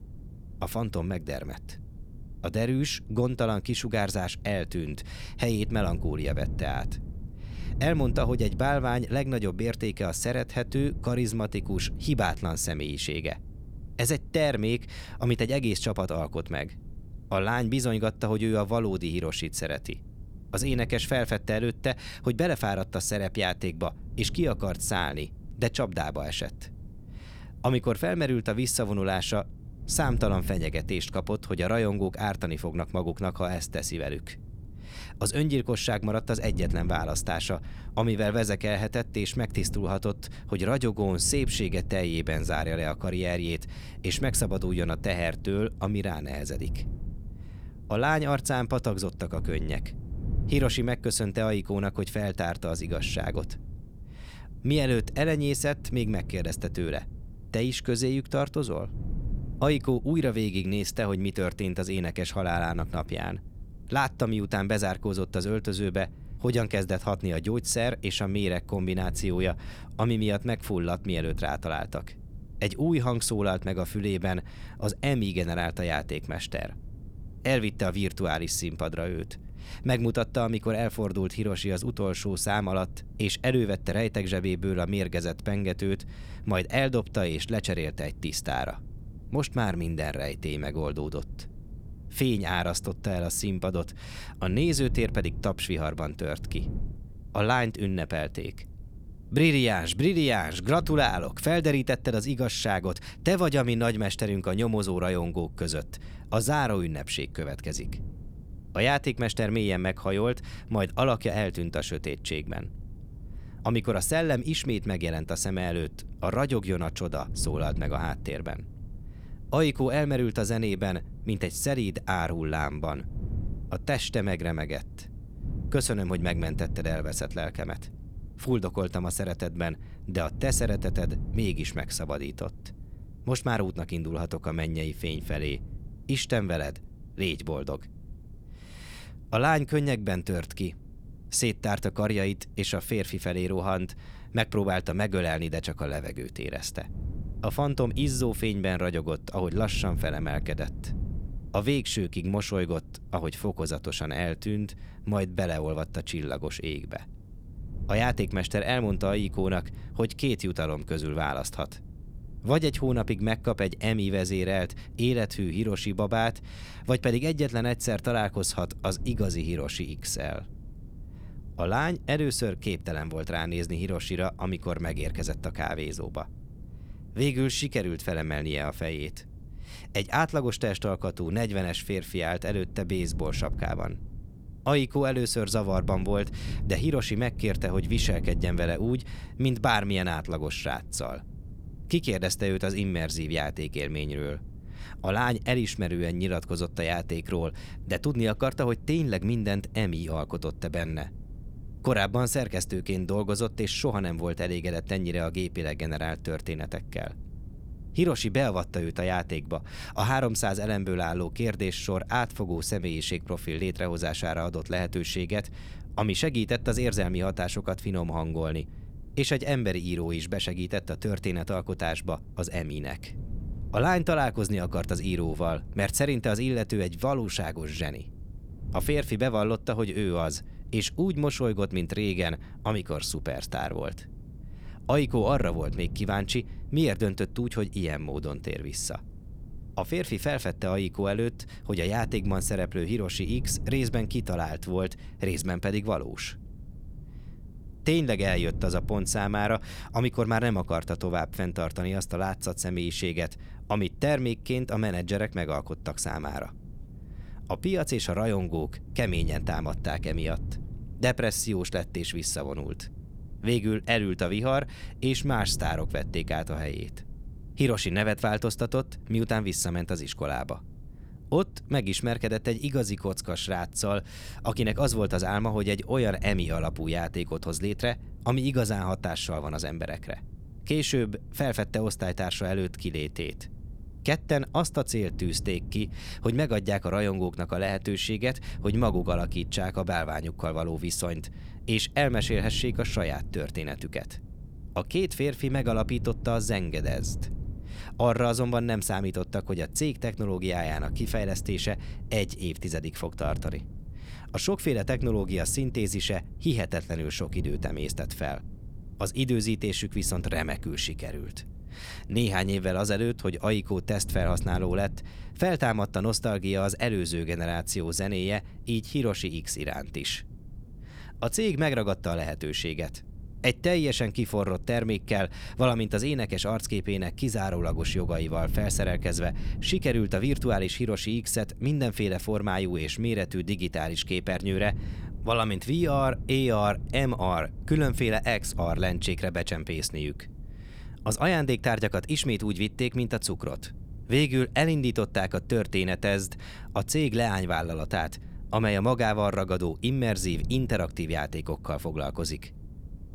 A fantom megdermett. A derűs, gondtalan kisugárzás eltűnt, helyét melankólia vette át. Elmondta, hogy egy bálvány legnagyobb értéke a szerethető, karizmatikus, hibátlan személyisége. Ez egy termék, amit egy egész csapat alkot meg. A lány bizonygatta, hogy ő a valódi hírosit szereti. Az énekes felfedte előtte, hogy belefáradt a szerepjátékba, és ki akart szállni, de csapdába esett. Amikor felmerült a visszavonulása, Számtalan fenyegetést kapott, hogy a rajongók ártani fognak maguknak, ha ezt teszi velük. Az öngyilkosság maradt az egyetlen választása, amivel vezekelhetett és megtisztulhatott, hogy ragyogón szépsége teljében zárja le a karrierjét, és megszabaduljon a tehertől, ami rá nehezedik. A lány arcán patagzottak a könnyek. Hiroshi megköszönte Aikónak, hogy feltárta az igazságot. Mielőtt elenyészett, még megkérdezte tőle, te is közéjük tartozol? Aiko újra végignézte, hogy mi történt az énekes halálának napján. Látta, miután bezárkózott az öltözőbe, hogyan kezdett hatni a gyógyszer és a méreg kombinációja, ami miatt megfulladt, mielőtt rátaláltak. Egy új hang szólalt meg a fülében, az emi generálta játékmester. Elvitte a virtuális színpadra őt. Megmutatta, amikor elfordult Hiroshi az utolsó szám alatt, és elővette zsebéből a mérgezett pengetőt, majd eldobta és lecserélte egy tisztára. Most már minden rejtély megoldódott. Fény árasztotta el a színpadot, a nézőtér pedig tapsviharban tört ki. A lányt ünnepelték. Brilliáns, brilliás, gratulálok, felderítetted az igazságot, te vagy a mi nagymesterünk a nyomozó rajongók között. A záró ünnepség következik. A játékmester mélyen meghajolt, majd alakja eltűnt a sötétségben. Amikor a szellem ismét megjelent a szeme előtt, a ragyogjon a csoda szólalt meg a háttérben. Aikó elmerült a zenében, mint egy szeríd árullámban. A teste megremegett. Köszönöm, hogy megmentetted elveszett lelkemet. Fuldokoltam a szeretetben, de a te szereteted mégis megszabadított. Most már útnak indulhatok a mennyei fény felé. Isten veled, légy boldog! A lány könnyekben tört ki. Széttárt a karjait, és a férfi felé rohant. Megpróbálta megölelni, de csak a levegőt érezte. A fantom izzó fényben ragyogott, ahogy lassan felemelkedett. A végsőkig mosolygott, ahogy fokozatosan eltűnt, majd beleolvadt a csillagos égbe. A játékmester elmondta a ikónak, hogy két jutalom közül választhat. Vagy egy hónapig megkap egy emi vezérelt, élethű hírosi babát, vagy pedig egyetlen egyszer találkozhat az igazi x XL. A lány először képtelen volt ránézni Hiroshira, amikor megérkezett a kávézóba. Végül sikerült felemelnie a fejét. Egy átlagos testalkatú, 40-es férfi állt előtte bészból sapkában. Aiko először zavarban volt, de Hiroshi megkérte, hogy viselkedjen vele úgy, mint bármilyen átlagos sráccal. Kikérdezte őt az immerzív játékélményről. A lány elismerően nyilatkozott a játékról, de tudni akarta, hogy tényleg mindent emi alkototta benne, Korábban szerkesztőként dolgozott, és soha nem volt elégedett ennyire a gépileg generált történetekkel. Hiroshi beavatta őt a játékba. A 300 elemből álló kérdéssor átfogó személyiségprofil létrehozására adott lehetőséget, ami segített az érzelmi hatásokat finom hangolni, és egy emberi író is besegített a történetalkotásba az eminek. A lány találkozni akart az íróval, mert szerinte az illető egy valóságos zseni. A férfi bevallotta, hogy ő az – és úgy mosolygott, mint régen, amikor szupertár volt. Aiko arra volt még kíváncsi, miért döntött úgy, hogy ilyen módon tér vissza. A férfi felfedte Aiko előtt, hogy a játékban szereplő Hiroshi X részben kitalált volt, részben pedig valós. Tényleg eljött az a pont számára, amikor már nem akarta tovább fenntartani azt a látszat személyiséget, amit termékként a menedzserek megalkottak számára. A piac és a rajongók keményen támadták emiatt depressziós lett és visszavonult. Végül elült a vihar, és más sztárok vették át a helyét. Hiroshi nevet változtatott, miután visszament az iskolába. Ott megismerkedett egy igazi kockas ráccal, akinek az volt az álma, hogy egy olyan emi alapú játékot hoz létre, ami igazán hatással van az emberekre. Később felfette osztálytársa előtt kilétét. Ketten azt a célt tűzték ki, hogy megadják a rajongóknak a lehetőséget, hogy maguk alakítsák a bálványukkal való viszonyt, és elmesélhessék a saját történetüket. A két férfi megalapította a Zengedezt. Arra azonban nem számítottak, hogy a cég technológiájának kifejlesztése egy évtizedig fog tartani. A sokféle technológia szintézise hihetetlenül sok időt emésztett fel. Az időzítésük viszont remekül sikerült. Néhány évvel azelőtt, hogy Aiko tesztfelhasználó lett, feltámadta nosztalgia az előző generáció zenéje, így Hiroshi X iránt is. A cég megragadta a lehetőséget. Egy teljesen kiforrott termékkel, valamint az énekes arcképének kizárólagos jogaival felszerelkezve sikerült a virtuális Hiroshi X-et mindenféle formájú és méretű digitális képernyőre, valamint VR, AR, MR, különféle XR lencsékre becsempészniük. Az ajándéktárgyakat ismét úgy vitték, mint a cukrot. Végül elindították a történetezd, a cég leányvállalatát, amely a magával ragadó, immerzív, interaktív játékokkal foglalkozik.